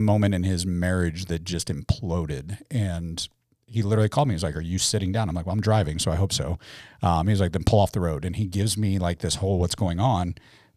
moment in his marriage that just imploded, and he literally called me. He's like, "Are you sitting down?" I'm like, "Well, I'm driving, so I hope so." Um, he was like, "Then pull off the road," and he gives me like this whole, "What's going on?"